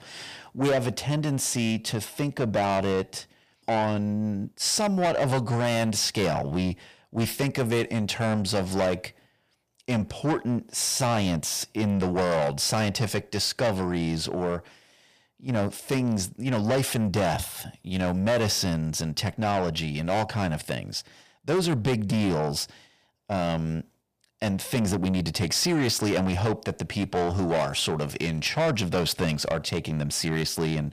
we have a tendency to think about it on somewhat of a grand scale we we think of it in terms of like important science in the world scientific discoveries or you know things you know life and death you know medicines and technology and all kind of things those are big deals um, and things that we need to take seriously and we hope that the people who are sort of in charge of those things are taking them seriously and